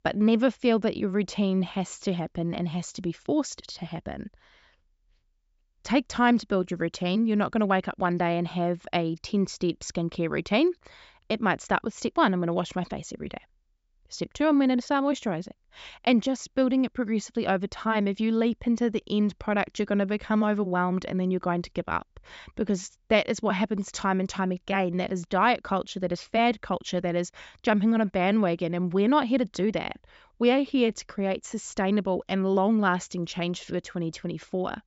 but never feel that your routine has to happen and has to be forced to happen. Take time to build your routine. You're not going to wake up one day and have a 10 step skincare routine. It might start with step one I'm going to wash my face every day. Step two, I'm going to, to start moisturizing. And just building it progressively over time. If you leap into the end product, you're going to become overwhelmed and then you're going to give up because that is what happens time and time again. That is diet culture, that is fad culture, that is jumping on a bandwagon. And we're not here to do that. We are here to create sustainable and long lasting change for 2024.